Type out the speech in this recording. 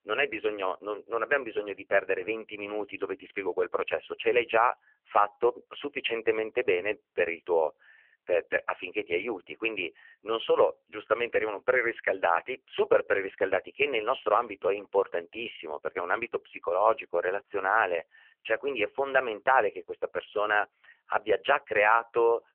Non, bisogno, non, non abbiamo bisogno di perdere 20 minuti dove ti spiego quel processo. Ce cioè, l'hai già fatto sufficientemente bene per il tuo. Per, per, affinché ti aiuti, quindi non solo, giustamente arrivano preriscaldati, super preriscaldati, che nel nostro ambito è importantissimo perché è un ambito psicologico, relazionale. Cioè, quindi è fondamentale che questa persona abbia già creato